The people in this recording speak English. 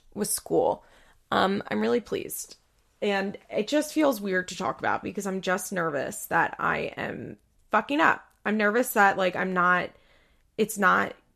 with school um, I'm really pleased. And it just feels weird to talk about because I'm just nervous that I am fucking up. I'm nervous that, like, I'm not, it's not